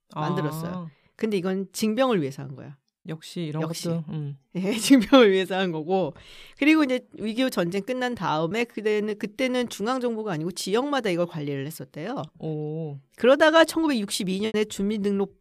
만들었어요. 아. 근데 이건 징병을 위해서 한 거야. 역시 이런 거죠. 예, 증병을 위해서 한 거고, 그리고 이제 위기후 전쟁 끝난 다음에 그때는 그때는 중앙 정부가 아니고 지역마다 이걸 관리를 했었대요. 오. 그러다가 1962년에